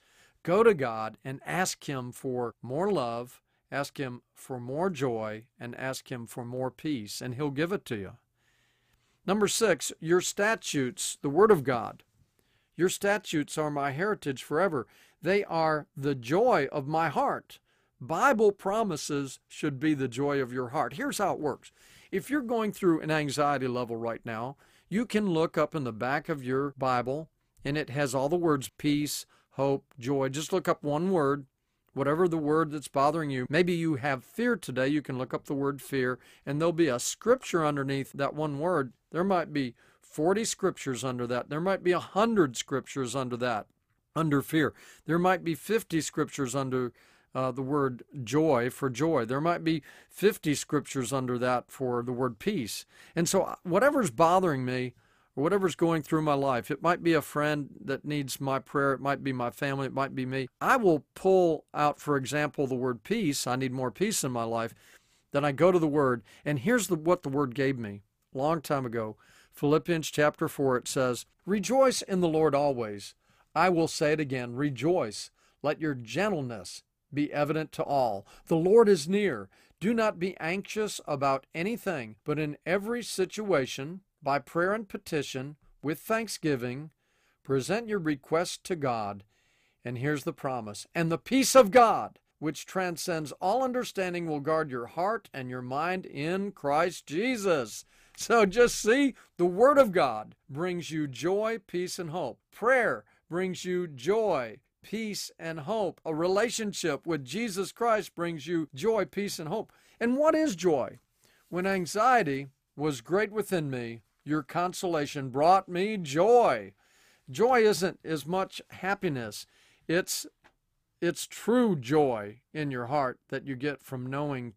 Go to God and ask him for more love, ask him for more joy and ask him for more peace and he'll give it to you. Number 6, your statutes, the word of God. Your statutes are my heritage forever. They are the joy of my heart bible promises should be the joy of your heart here's how it works if you're going through an anxiety level right now you can look up in the back of your bible and it has all the words peace hope joy just look up one word whatever the word that's bothering you maybe you have fear today you can look up the word fear and there'll be a scripture underneath that one word there might be forty scriptures under that there might be a hundred scriptures under that under fear there might be fifty scriptures under. Uh, the word joy for joy there might be 50 scriptures under that for the word peace and so whatever's bothering me or whatever's going through my life it might be a friend that needs my prayer it might be my family it might be me i will pull out for example the word peace i need more peace in my life then i go to the word and here's the, what the word gave me a long time ago philippians chapter 4 it says rejoice in the lord always i will say it again rejoice let your gentleness be evident to all. The Lord is near. Do not be anxious about anything, but in every situation, by prayer and petition, with thanksgiving, present your request to God. And here's the promise And the peace of God, which transcends all understanding, will guard your heart and your mind in Christ Jesus. So just see the Word of God brings you joy, peace, and hope. Prayer brings you joy. Peace and hope a relationship with Jesus Christ brings you joy peace and hope and what is joy when anxiety was great within me your consolation brought me joy joy isn't as much happiness it's it's true joy in your heart that you get from knowing